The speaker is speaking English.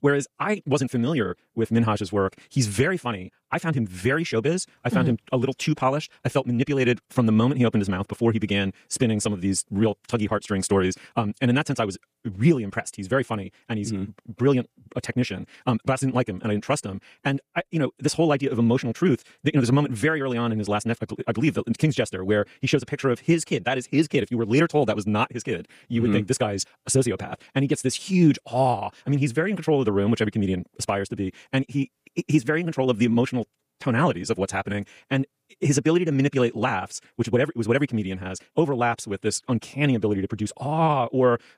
Whereas I wasn't familiar with Minhaj's work. He's very funny. I found him very showbiz. I found mm-hmm. him a little too polished i felt manipulated from the moment he opened his mouth before he began spinning some of these real tuggy heartstring stories um, and in that sense i was really impressed he's very funny and he's mm-hmm. brilliant a technician um, but i didn't like him and i didn't trust him and I, you know, this whole idea of emotional truth that, you know, there's a moment very early on in his last nef- I, bl- I believe, the in King's Jester, where he shows a picture of his kid. That is his kid. If you were later told that was not his kid, you mm-hmm. would think this guy's a sociopath. And he gets this huge awe. I mean, he's very in control of the room, which every comedian aspires to be. And he he's very in control of the emotional tonalities of what's happening. And his ability to manipulate laughs, which is whatever was, what every comedian has, overlaps with this uncanny ability to produce awe or,